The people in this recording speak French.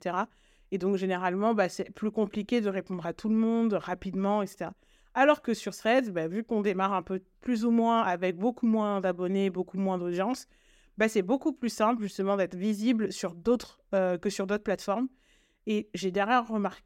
Et donc généralement, ben, c'est plus compliqué de répondre à tout le monde rapidement, etc. Alors que sur Thread, bah, vu qu'on démarre un peu plus ou moins avec beaucoup moins d'abonnés, beaucoup moins d'audience, bah, c'est beaucoup plus simple justement d'être visible sur d'autres, euh, que sur d'autres plateformes. Et j'ai derrière